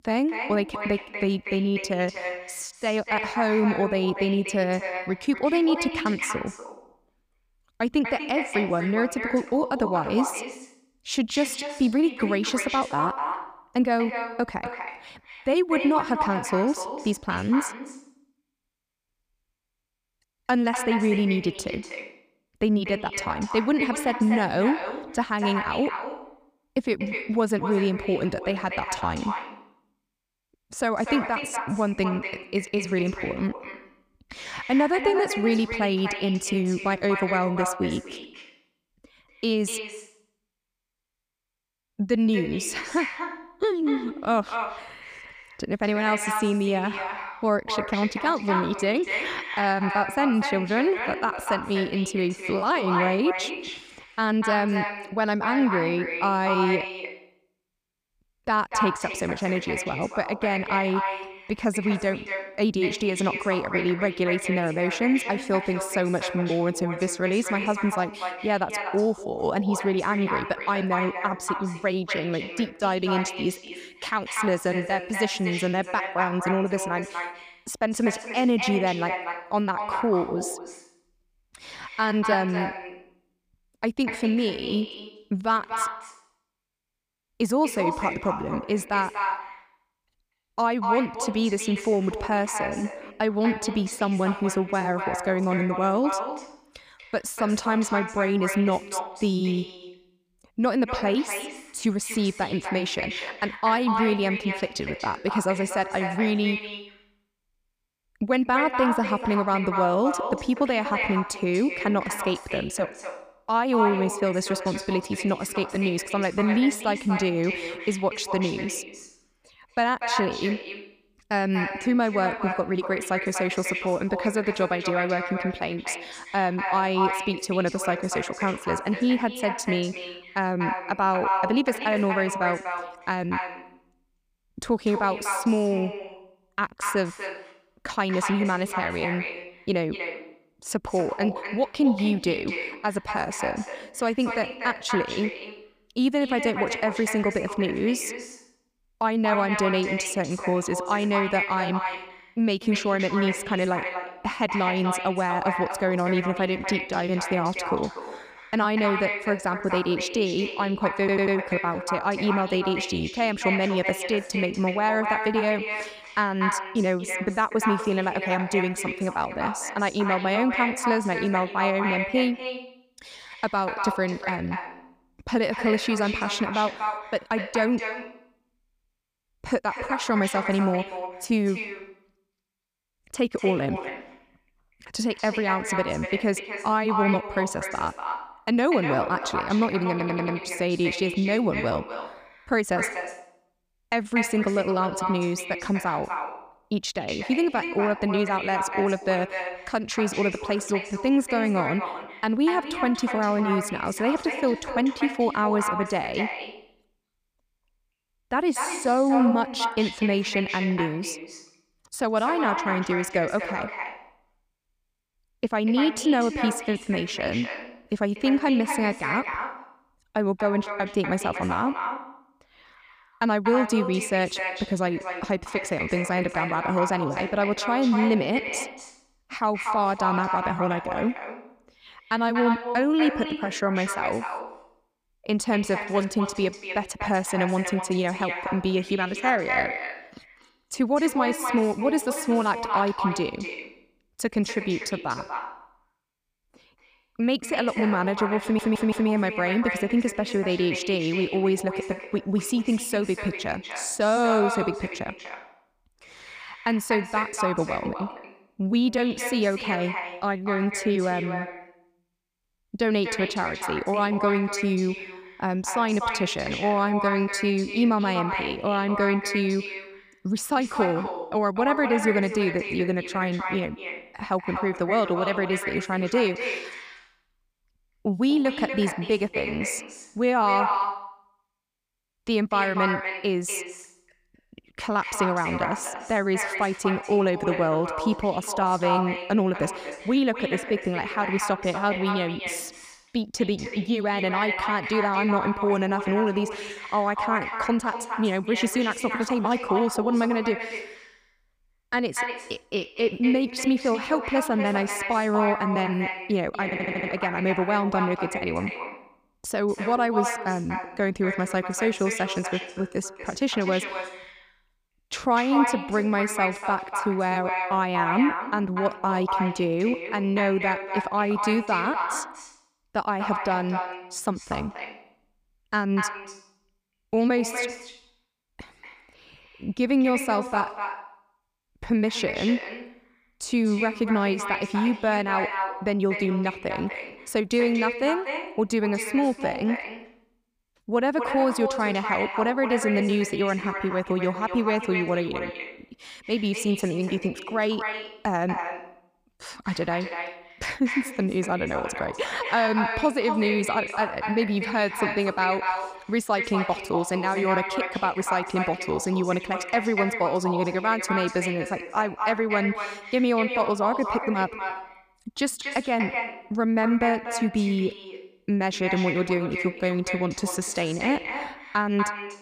or they, they, they, they need to stay at home or they, they need to recoup or they need to cancel, I think that everyone, neurotypical or otherwise, should just be really gracious about that and go, okay, they would not have cancelled these plans unless they really needed to they needed that time they wouldn't have said no to hanging out if it wasn't really important that they had that time so i think that's one thing is is really important another thing that's really played into my overwhelm this week is the news oh, i don't know if anyone else has seen the uh warwickshire county council meeting um, about sending children but that sent me into a flying rage and um, when i'm angry i that takes up so much energy as well but again i because we don't ADHD is not great at really regulating their emotions. I feel things so much more and so viscerally. So, my husband's like, Yeah, that's awful. And he's really angry, but I'm there absolutely raging, like deep diving into these counselors and their positions and their backgrounds and all of this. And I'm spent so much energy then, like on that cause. And um I think for me, that is also part of the problem is that. I want to be this informed person. I want to be someone who's aware of what's going on in the world. But sometimes my brain is not the not in the place to receive that information and I really am conflicted with that because as I said I really when bad things are happening around the world the people they are happening to cannot escape them. So I always feel this responsibility to not escape the news because I'm like the least I can do is watch the news. But actually, um, through my work, we've got really great psychosocial support, and because of the job I do, I work in complaints. Um, I speak to one of the psychosocial counselors, and he had said to me um, about I believe it's Eleanor Rose about um, talking about small acts of kindness and humanitarian, you know support. And what can you do as a person? So I think that actually, even if I don't watch every single bit of news, I know I'm donating to certain causes. I know that I'm making sure I'm at least kind of like headlines aware of what's going on, even if I don't deep dive into the article. And I know that, for example, with ADHD, I'm quite vocal about it. I emailed ADHD UK, I'm sure many of us did, to make them aware of that video. And, you know, but that was me feeling like, okay, I'm doing something about this. And I emailed my own counselors and I emailed my own MP about different um, political issues I'm passionate about. But I don't. Put that pressure on myself anymore to take it all in, to take every ounce of it in, because I will not process that. And no one will, actually. I'm not even going to say ADHD is no one will process every single little ounce of news that comes out each day. If you think about all of the news outlets, all of the countries, all of the places, all the things going on, and we have 24 hour news now. So they have to fill 24 hours of a day. That is so much information and news. So, what I now try and do is go, okay, if I need to know a piece of information, if I think I'm missing a gap, I will go and update myself on that. And I will do research because I hyperfixate on things, I end up down rabbit holes anyway, but I will try and limit how far down that rabbit hole I go. And I will only put the pressure on myself in terms of wanting to be a better person and wanting to, you know, help and be a humanitarian to what is my small, what is the small act I can do to contribute to that makes it a lot more manageable for me in my brain because I think especially with ADHD we always look at the, we, we see things so big picture so, so big picture and so that's overwhelming we don't see, okay I'm going to um, donate to a charity or I'm going to um, sign a petition, or I'm going to email my MP, or I'm going to recycle, or whatever it is you're going to do that you're going to try and you know help improve the world, or whatever it is that you're trying to do. We look at these bigger things. We are the environment is collapsing around us. There is fighting all over the world. People are starving, and all of this. We look at this big thing like, how do we stop it? How do we you know? to the un and i can't do that i'm not important enough and all of these oh i can't contact you know rishi sunak's not going to take my call so what am i going to do and it's it, it it makes me feel helpless and then i spiral and then you know I'm, again i'm overwhelmed i'm no good to anyone so what i was um, going through with my psychosocial sessions with with this practitioner was trying to bring myself back to where i am and what i can do and know that if i do that that i have done something and almost giving yourself that permission to recognize that if you burn out then you'll do nothing so doing nothing or doing a small thing whatever cause you're trying to help whatever it is in the news that you're unhappy with or you're happy with or you want to you know maybe you've seen something and you think's great um i don't know it's the news. I don't know what's great. Um, positive news. I, I maybe you've heard something about recycling bottles, and now you're on a kick about recycling bottles, and you want to collect everyone's bottles, and you're going to go around to your neighbours, and it's like, I everyone, give me your own bottles, or I go pick them up. Just again, remember to be measured in what you're doing if you're going to want to sustain it. And